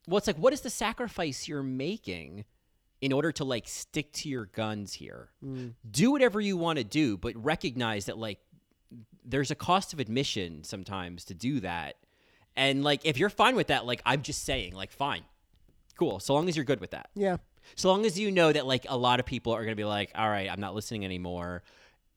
Well, it's like what is the sacrifice you're making in order to like stick to your guns here? Mm-hmm. Do whatever you want to do, but recognize that like there's a cost of admission sometimes to do that, and like if you're fine with that, like I'm just saying, like fine. Cool. So long as you're good with that. Yeah. So long as you know that, like, a lot of people are gonna be like, "All right, I'm not listening anymore."